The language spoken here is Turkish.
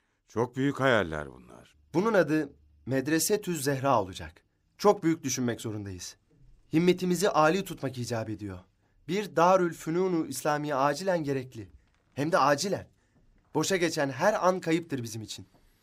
Çok büyük hayaller bunlar. Bunun adı Medrese Tüz Zehra olacak. Çok büyük düşünmek zorundayız. Himmetimizi Ali tutmak icap ediyor. Bir darül fünunu İslamiye acilen gerekli. Hem de acilen. Boşa geçen her an kayıptır bizim için.